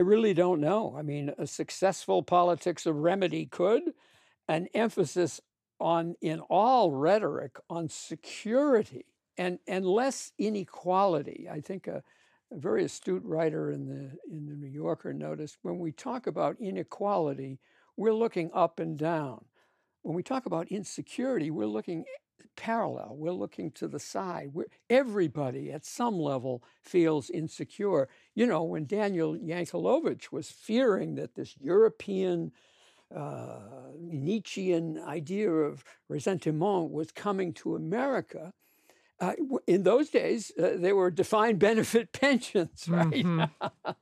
I really don't know. I mean, a successful politics of remedy could an emphasis on in all rhetoric on security. And, and less inequality. I think a, a very astute writer in the, in the New Yorker noticed when we talk about inequality, we're looking up and down. When we talk about insecurity, we're looking parallel. We're looking to the side. We're, everybody at some level feels insecure. You know, when Daniel Yankelovich was fearing that this European uh, Nietzschean idea of resentment was coming to America, uh, in those days, uh, there were defined benefit pensions, right?